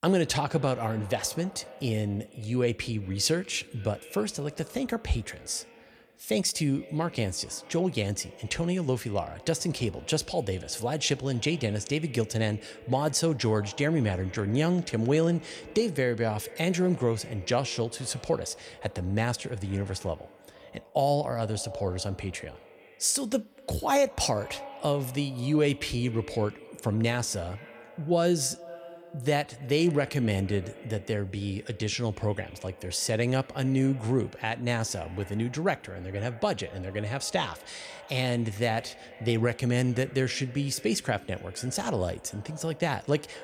I'm going to talk about our investment in UAP research, but first I'd like to thank our patrons. Thanks to Mark Anstis, Joel Yancey, Antonio Lofilara, Dustin Cable, Just Paul Davis, Vlad Shiplin, Jay Dennis, David Gilton, and George, Jeremy Madden, Jordan Young, Tim Whalen, Dave Varibioff, Andrew M. Gross, and Josh Schultz who support us at the Master of the Universe level and all our other supporters on Patreon. So the quiet part of the UAP report from NASA was that they recommended that there be additional programs, like they're setting up a new group at NASA with a new director and they're going to have budget and they're going to have staff, and that they recommend that there should be spacecraft networks and satellites and things like that. Like